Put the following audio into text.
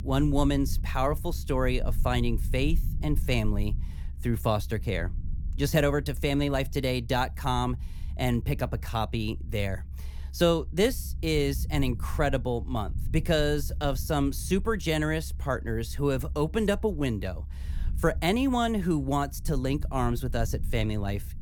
One Woman's Powerful Story of Finding Faith and Family Through Foster Care. Just head over to familylifetoday.com and pick up a copy there. So, this is an incredible month because of some super generous partners who have opened up a window for anyone who wants to link arms with us at Family Life